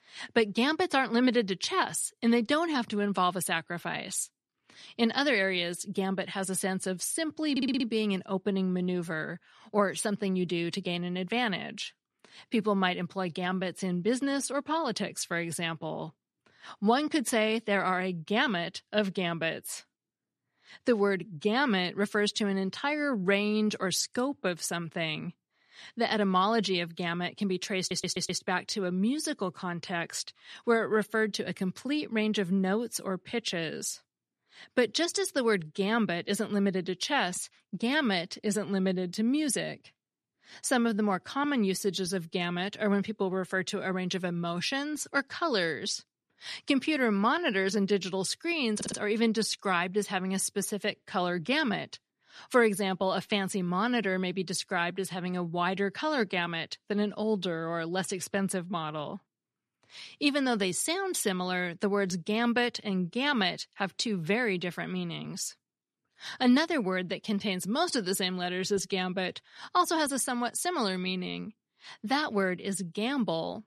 But gambits aren't limited to chess, and they don't have to involve a sacrifice. In other areas, gambit has a sense of simply being an opening maneuver or something you do to gain an advantage. People might employ gambits in business or politics, for example. One could say there are a gamut of gambits. The word gamut refers to an entire range or scope of something. The etymology of gamut can be traced back to a musical context where it referred to a complete range of notes or pitches. But just as the word gambit isn't limited to chess, gamut isn't limited to music. Some of the more common usages of gamut are when people refer to a range of emotions or colors. Computer monitors and digital screens are even described as having a specific color gamut. For example, a fancy monitor may be described as having a wider color gamut than an older or less expensive model. Even though they sound similar, the words gambit and gamut have two very different meanings. Another word that contains most of the same letters as gambit also has a somewhat similar meaning. That word is gamble.